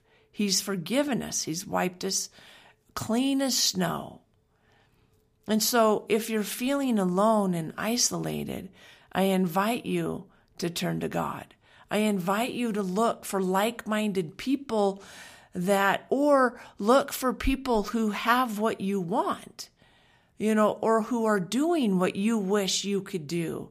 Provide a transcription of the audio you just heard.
He's forgiven us. He's wiped us clean as snow. And so if you're feeling alone and isolated, I invite you to turn to God. I invite you to look for like-minded people that or look for people who have what you want. You know, or who are doing what you wish you could do.